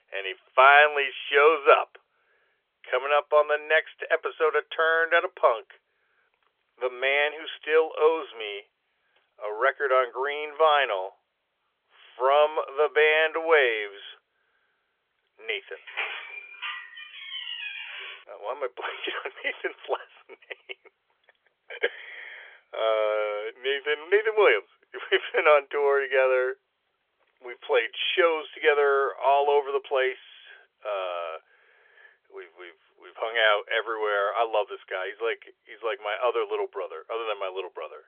and he finally shows up coming up on the next episode of turned out a punk the man who still owes me a record on green vinyl from the band waves nathan uh, why am i blanking on nathan's last name uh nathan nathan williams we've been on tour together we've played shows together all over the place uh, we've, we've, we've hung out everywhere i love this guy he's like he's like my other little brother other than my little brother